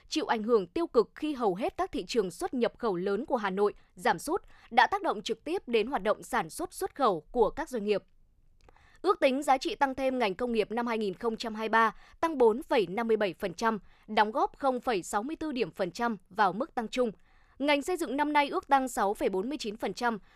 chịu ảnh hưởng tiêu cực khi hầu hết các thị trường xuất nhập khẩu lớn của Hà Nội giảm sút đã tác động trực tiếp đến hoạt động sản xuất xuất khẩu của các doanh nghiệp. Ước tính giá trị tăng thêm ngành công nghiệp năm 2023 tăng 4,57%, đóng góp 0,64 điểm phần trăm vào mức tăng chung Ngành xây dựng năm nay ước tăng